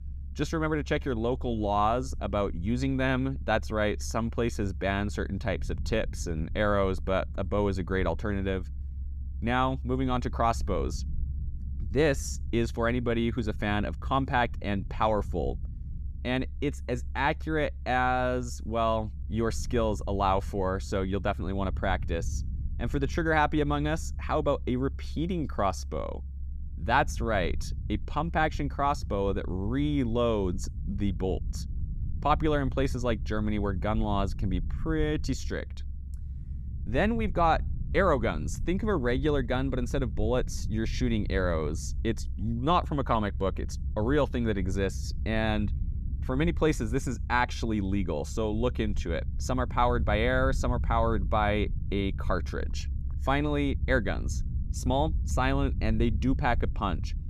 Just remember to check your local laws about using them. That's right, some places ban certain types of tips and arrows, but a bow is a great alternative. Now, moving on to crossbows. This is for anybody who's a fan of compact and powerful. And it's as accurate as, well, your skills allow for, so you'll definitely wanna practice. And for the trigger happy among us, how about a repeating crossbow? That's right, a pump action crossbow that reloads the bolt. Popular in places like Germany where gun laws can be pretty strict. Then we've got arrow guns. Think of a regular gun, but instead of bullets, you're shooting arrows. It's not from a comic book, it's a real thing that exists. And for many places, this is actually legal, so look into it. Some are powered by air, some are powered by a cartridge. Finally, air guns. Small, silent, and they do pack a punch.